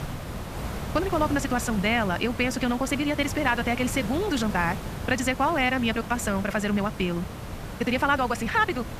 Quando me coloco na situação dela, eu penso que eu não conseguiria ter esperado até aquele segundo jantar para dizer qual era a minha preocupação, para fazer o meu apelo. Eu teria falado algo assim, rápido: